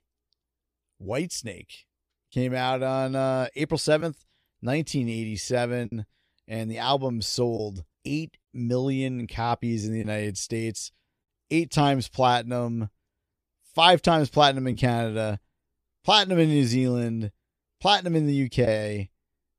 White Snake came out on uh, April 7th, 1987. And the album sold 8 million copies in the United States, eight times platinum, five times platinum in Canada, platinum in New Zealand. Platinum in the UK